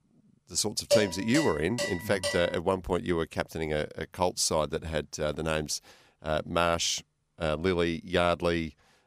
the sorts of teams that you were in. In fact, mm-hmm. uh, at one point you were captaining a, a Colts side that had uh, the names uh, Marsh, uh, Lily, Yardley, uh,